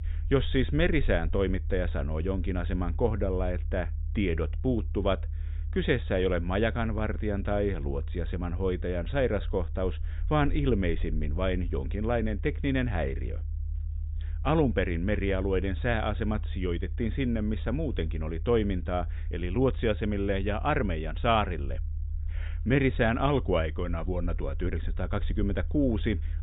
Jos siis merisään toimittaja sanoo jonkin aseman kohdalla, että tiedot puuttuvat, kyseessä ei ole majakanvartijan tai luotsiaseman hoitajan sairaskohtaus, vaan ilmeisimmin vain jonkinlainen tekninen häiriö. Alun perin merialueiden sääasemat sijoitettiin sinne, missä muutenkin oli toimintaa, eli luotsiasemille ja armeijan saarille. Merisään alkuaikoina vuonna 1926